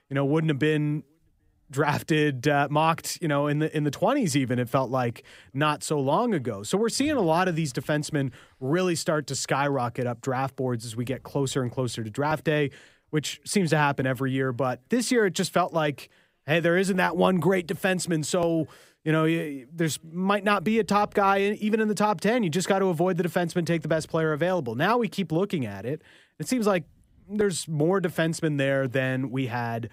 you know wouldn't have been drafted uh, mocked, you know, in the in the 20s. Even it felt like not so long ago. So we're seeing a lot of these defensemen really start to skyrocket up draft boards as we get closer and closer to draft day, which seems to happen every year. But this year it just felt like, hey, there isn't that one great defenseman. So. You know, there's might not be a top guy even in the top ten. You just got to avoid the defenseman, take the best player available. Now we keep looking at it. It seems like there's more defensemen there than we had